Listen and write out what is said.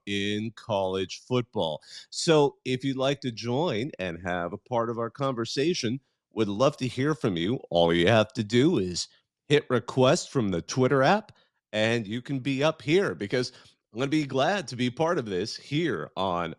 in college football. So if you'd like to join and have a part of our conversation, we'd love to hear from you. All you have to do is hit request from the Twitter app, and you can be up here because I'm going to be glad to be part of this here on